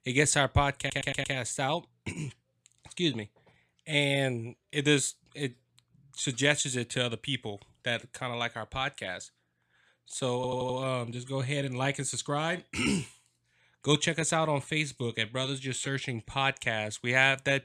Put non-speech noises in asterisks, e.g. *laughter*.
it gets our podcast out *clears throat* excuse me and it does it suggests it to other people that kind of like our podcast so um, just go ahead and like and subscribe *clears throat* go check us out on facebook at brothers just searching podcast we have that